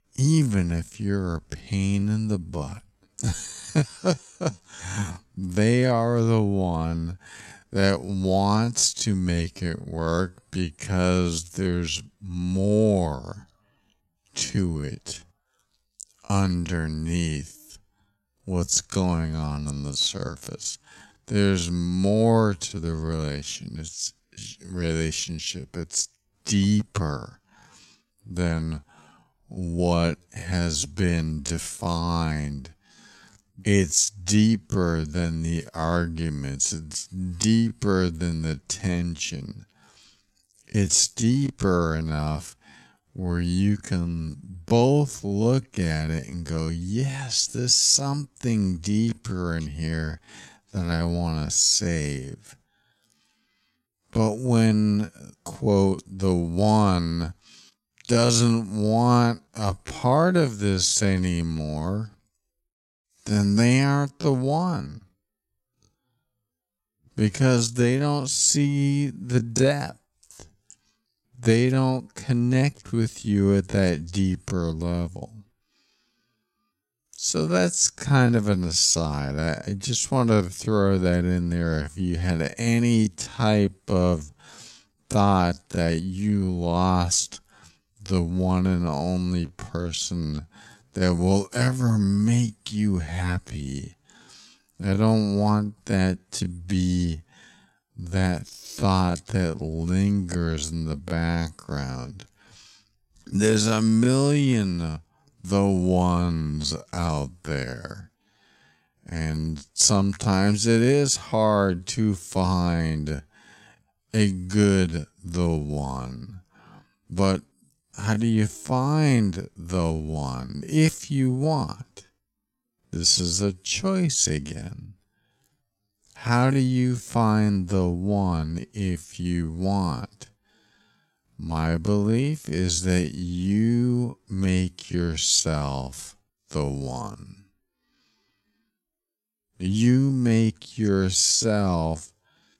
even if you're a pain in the butt. they are the one that wants to make it work because there's more to it underneath what's going on on the surface. There's more to the relationship, it's deeper than. What has been defined? It's deeper than the arguments. It's deeper than the tension. It's deeper enough where you can both look at it and go, Yes, there's something deeper in here that I want to save. But when, quote, the one doesn't want a part of this anymore, then they aren't the one because they don't see the depth. They don't connect with you at that deeper level. So that's kind of an aside. I just wanted to throw that in there. If you had any type of thought that you lost, the one and only person that will ever make you happy. I don't want that to be that thought that lingers in the background. There's a million the ones out there. And sometimes it is hard to find a good the one. But how do you find the one if you want? This is a choice again. How do you find the one if you want? My belief is that you make yourself the one. You make yourself